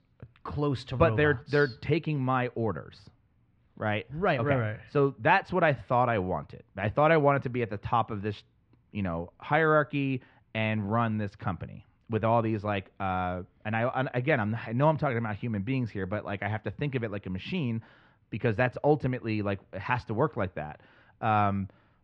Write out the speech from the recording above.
close to but robots. they're they're taking my orders right right, okay. right right so that's what i thought i wanted i thought i wanted to be at the top of this you know hierarchy and run this company with all these like uh and i and again I'm, i know i'm talking about human beings here but like i have to think of it like a machine because that's ultimately like it has to work like that um